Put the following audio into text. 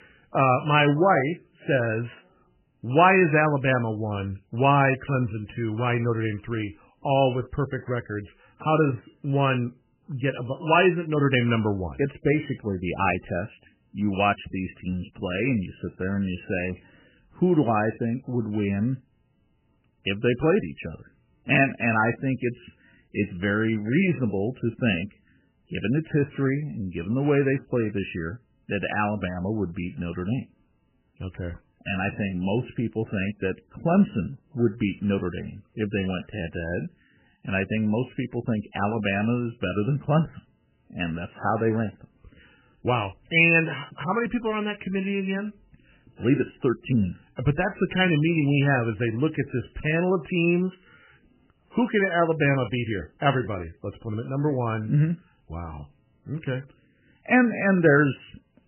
my wife says why is Alabama one? Why Clemson two? Why Notre Dame three all with perfect records? How does one get above why isn't Notre Dame number one? It's basically the eye test. You watch these teams play and you sit there and you say, Who do I think would win if they played each other? And and I think it's it's very reasonable to think, given its history and given the way they've played this year, that Alabama would beat Notre Dame. Okay. And I think most people think that Clemson would beat Notre Dame if they went head to head. And I think most people think Alabama is better than Clemson. And that's how they rank them. Wow. And how many people are on that committee again? I believe it's 13. But that's the kind of meeting we have as they look at this panel of teams. Who can Alabama beat here? Everybody. Let's put them at number 1. Mm-hmm. Wow. Okay. And and there's